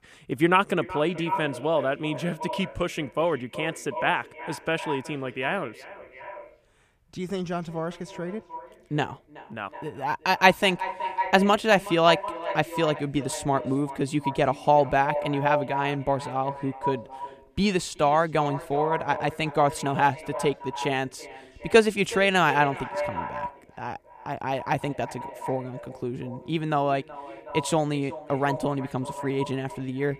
If you're not gonna play defense well, that means you have to keep pushing forward. You can't sit back, especially a team like the Islanders. Do you think John Tavares gets traded? No, no. I I think as much as I feel like I feel like it would be the smart move because you could get a haul back and you have a guy in Barzal who could be the star going forward. I I think Garth Snow has to take the chance. Because if you trade him, I don't think he's coming back. I, I, I think that's a foregone conclusion. Even though like it's only a rental, and he becomes a free agent after the year,